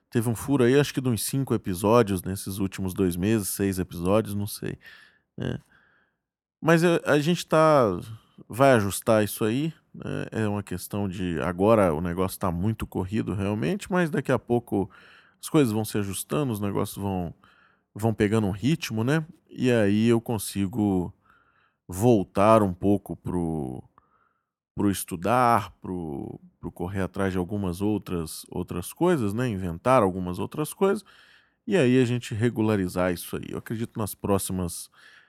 Teve um furo aí, acho que de uns cinco episódios, nesses né, últimos dois meses, seis episódios, não sei. É. Mas eu, a gente tá. Vai ajustar isso aí. Né? É uma questão de. Agora o negócio está muito corrido realmente, mas daqui a pouco as coisas vão se ajustando, os negócios vão, vão pegando um ritmo, né? E aí eu consigo voltar um pouco pro. Para estudar, para o correr atrás de algumas outras, outras coisas, né? inventar algumas outras coisas, e aí a gente regularizar isso aí. Eu acredito que nas próximas,